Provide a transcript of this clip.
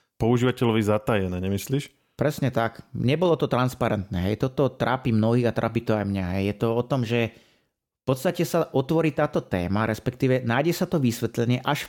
používateľovi zatajené, nemyslíš? Presne tak. Nebolo to transparentné. Hej. Toto trápi mnohých a trápi to aj mňa. Hej. Je to o tom, že v podstate sa otvorí táto téma, respektíve nájde sa to vysvetlenie až v